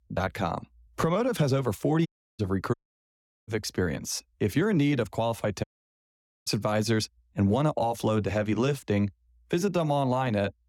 dot com. Promotive has over 40 years of recruiting automotive experience. If you're in need of qualified technicians service advisors and want to offload the heavy lifting, visit them online at